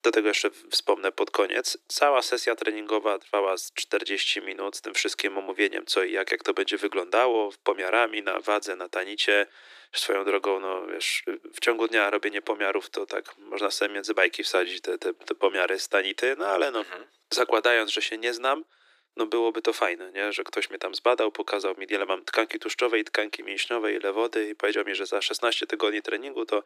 Do tego jeszcze wspomnę pod koniec. Cała sesja treningowa trwała z 40 minut z tym wszystkim omówieniem, co i jak, jak to będzie wyglądało, pomiarami na wadze, na tanicie. Swoją drogą, no wiesz w ciągu dnia robienie pomiarów, to tak, można sobie między bajki wsadzić te, te, te pomiary z tanity, no ale no, mhm. zakładając, że się nie znam, no byłoby to fajne, nie? że ktoś mnie tam zbadał, pokazał mi, ile mam tkanki tłuszczowej, tkanki mięśniowej, ile wody i powiedział mi, że za 16 tygodni treningu to